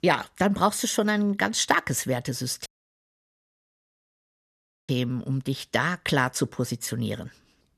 Ja, dann brauchst du schon ein ganz starkes Wertesystem, um dich da klar zu positionieren.